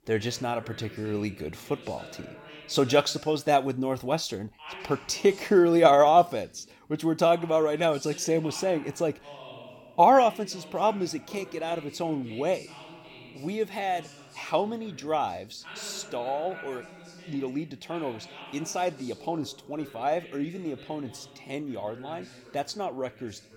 they're just not a particularly good football team. So juxtapose that with Northwestern, it's particularly our offense, which we're talking about right now. It's like Sam was saying, it's like our offense's problem is it can't get out of its own way. We have had how many drives stall or lead to turnovers inside the opponent's twenty-five or even the opponent's ten-yard line? That's not records